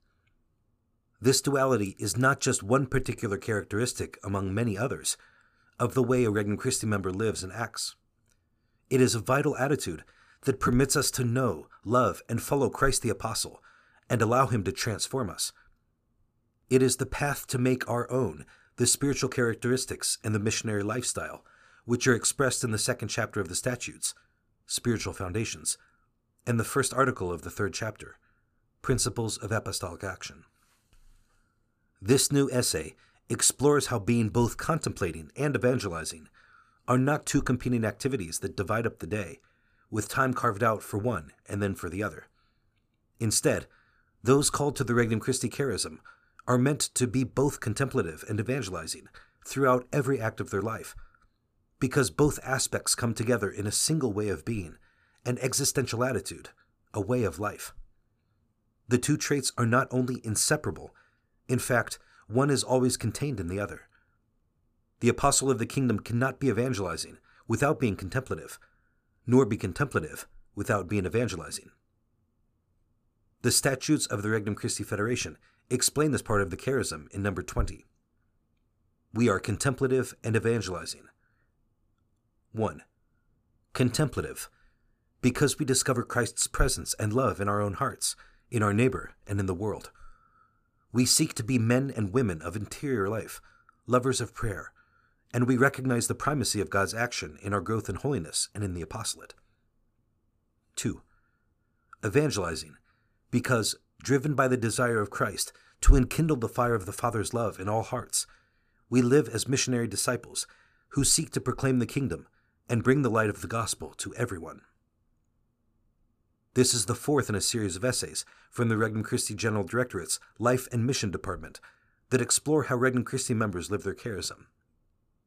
this duality is not just one particular characteristic among many others of the way a regnum christi member lives and acts it is a vital attitude that permits us to know, love, and follow Christ the Apostle and allow Him to transform us. It is the path to make our own the spiritual characteristics and the missionary lifestyle which are expressed in the second chapter of the Statutes, Spiritual Foundations, and the first article of the third chapter, Principles of Apostolic Action. This new essay explores how being both contemplating and evangelizing are not two competing activities that divide up the day. With time carved out for one and then for the other. Instead, those called to the Regnum Christi Charism are meant to be both contemplative and evangelizing throughout every act of their life, because both aspects come together in a single way of being, an existential attitude, a way of life. The two traits are not only inseparable, in fact, one is always contained in the other. The Apostle of the Kingdom cannot be evangelizing without being contemplative. Nor be contemplative without being evangelizing. The statutes of the Regnum Christi Federation explain this part of the charism in number 20. We are contemplative and evangelizing. 1. Contemplative, because we discover Christ's presence and love in our own hearts, in our neighbor, and in the world. We seek to be men and women of interior life, lovers of prayer and we recognize the primacy of god's action in our growth in holiness and in the apostolate two evangelizing because driven by the desire of christ to enkindle the fire of the father's love in all hearts we live as missionary disciples who seek to proclaim the kingdom and bring the light of the gospel to everyone. this is the fourth in a series of essays from the regnum christi general directorate's life and mission department that explore how regnum christi members live their charism.